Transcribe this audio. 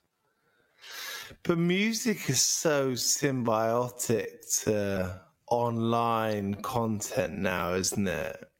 But music is so symbiotic to online content now, isn't it?